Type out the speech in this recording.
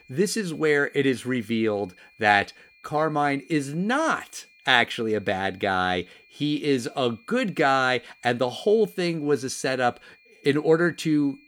this is where it is revealed that Carmine is not actually a bad guy, he is a good guy. And the whole thing was a setup in order to